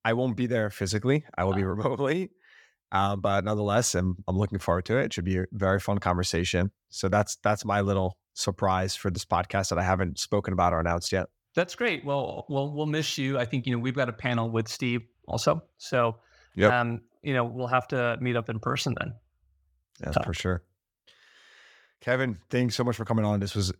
i won't be there physically i will uh- be remotely uh, but nonetheless, I'm, I'm looking forward to it. It should be a very fun conversation. So that's that's my little surprise for this podcast that I haven't spoken about or announced yet. That's great. Well, we'll we'll miss you. I think you know we've got a panel with Steve also. So yeah, um, you know we'll have to meet up in person then. Yeah, huh. for sure. Kevin, thanks so much for coming on. This was